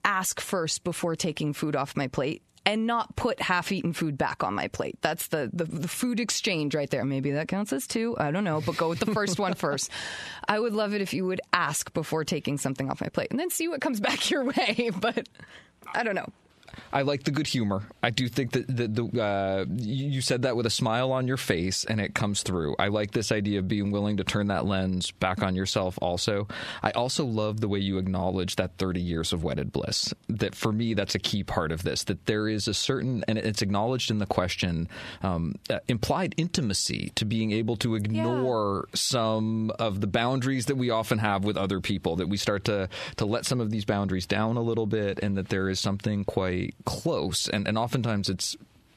ask first before taking food off my plate and not put half eaten food back on my plate. That's the, the, the food exchange right there. Maybe that counts as two. I don't know, but go with the first one first. I would love it if you would ask before taking something off my plate and then see what comes back your way. But I don't know. I like the good humor. I do think that the, the uh, you said that with a smile on your face and it comes through. I like this idea of being willing to turn that lens back on yourself, also. I also love the way you acknowledge that 30 years of wedded bliss. That for me, that's a key part of this. That there is a certain, and it's acknowledged in the question, um, implied intimacy to being able to ignore yeah. some of the boundaries that we often have with other people, that we start to, to let some of these boundaries down a little bit, and that there is something quite close and, and often oftentimes it's